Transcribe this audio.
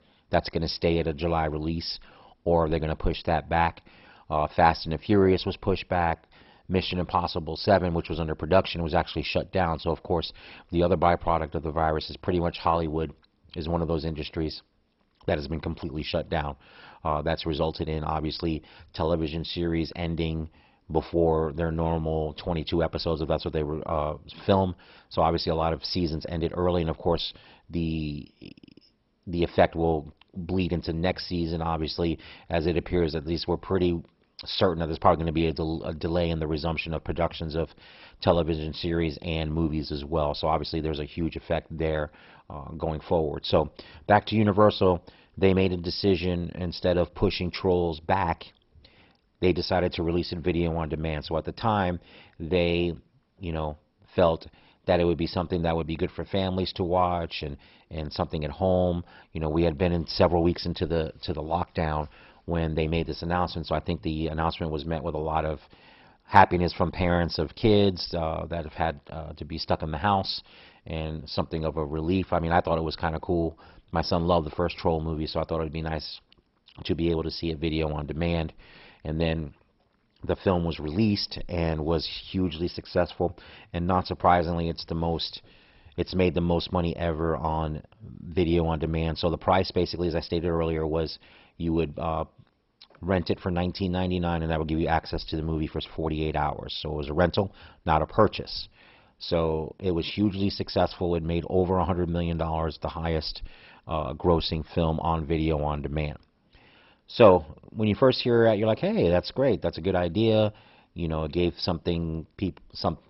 that's going to stay at a july release or they're going to push that back. Uh, fast and the furious was pushed back. mission impossible 7, which was under production, was actually shut down. so, of course, the other byproduct of the virus is pretty much hollywood is one of those industries that has been completely shut down uh, that's resulted in obviously television series ending before their normal 22 episodes if that's what they were, uh, film so obviously a lot of seasons ended early and of course the the effect will bleed into next season obviously as it appears at least were pretty certain that there's probably going to be a, del- a delay in the resumption of productions of television series and movies as well so obviously there's a huge effect there uh, going forward so back to universal they made a decision instead of pushing trolls back they decided to release it video on demand so at the time they you know felt that it would be something that would be good for families to watch and and something at home you know we had been in several weeks into the to the lockdown when they made this announcement. So, I think the announcement was met with a lot of happiness from parents of kids uh, that have had uh, to be stuck in the house and something of a relief. I mean, I thought it was kind of cool. My son loved the first troll movie, so I thought it would be nice to be able to see a video on demand. And then the film was released and was hugely successful. And not surprisingly, it's the most, it's made the most money ever on video on demand. So, the price basically, as I stated earlier, was you would uh, rent it for $19.99 and that would give you access to the movie for 48 hours, so it was a rental, not a purchase. so it was hugely successful. it made over $100 million, the highest uh, grossing film on video on demand. so when you first hear that, you're like, hey, that's great. that's a good idea. you know, it gave something, pe- some,